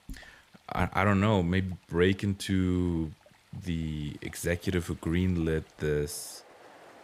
I, I don't know, maybe break into the executive who greenlit this